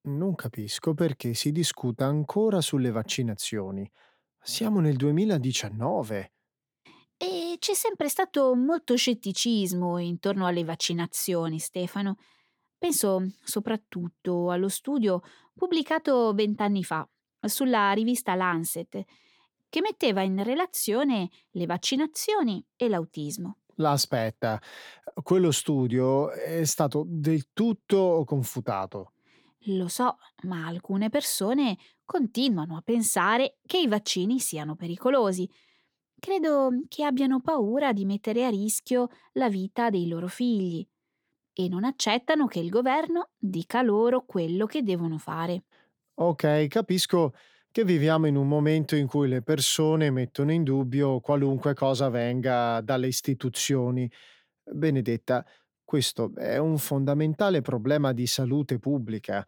non capisco perché si discuta ancora sulle vaccinazioni. Siamo nel 2019. E c'è sempre stato molto scetticismo intorno alle vaccinazioni, Stefano. Penso soprattutto allo studio pubblicato vent'anni fa sulla rivista Lancet che metteva in relazione le vaccinazioni e l'autismo. L'aspetta, quello studio è stato del tutto confutato. Lo so, ma alcune persone continuano a pensare che i vaccini siano pericolosi. Credo che abbiano paura di mettere a rischio la vita dei loro figli. E non accettano che il governo dica loro quello che devono fare. Ok, capisco che viviamo in un momento in cui le persone mettono in dubbio qualunque cosa venga dalle istituzioni. Benedetta, questo è un fondamentale problema di salute pubblica.